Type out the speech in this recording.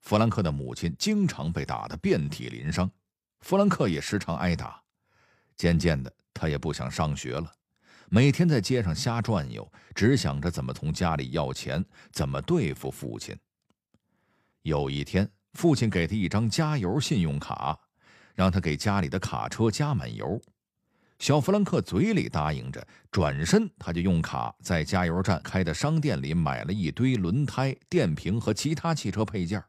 弗兰克的母亲经常被打得遍体鳞伤，弗兰克也时常挨打。渐渐的。他也不想上学了，每天在街上瞎转悠，只想着怎么从家里要钱，怎么对付父亲。有一天，父亲给他一张加油信用卡，让他给家里的卡车加满油。小弗兰克嘴里答应着，转身他就用卡在加油站开的商店里买了一堆轮胎、电瓶和其他汽车配件